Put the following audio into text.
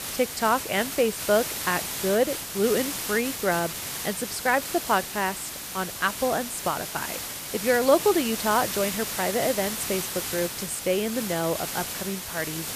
TikTok and Facebook at good gluten free grub and subscribe to the podcast on Apple and Spotify. If you're a local to Utah, join her private events Facebook group to stay in the know of upcoming parties